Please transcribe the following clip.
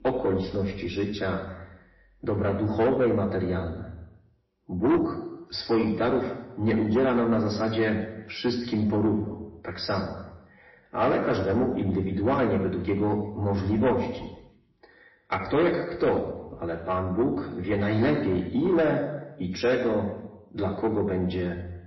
okoliczności życia, dobra duchowe i materialne. Bóg swoich darów nie udziela nam na zasadzie wszystkim porówno tak samo ale każdemu indywidualnie, według jego możliwości. A kto, jak kto, ale Pan Bóg wie najlepiej ile i czego, dla kogo będzie